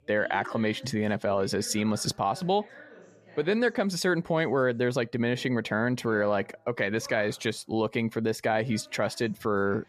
their acclimation to the nfl is as seamless as possible but then there comes a certain point where there's like diminishing return to where you're like okay this guy is just looking for this guy he's trusted for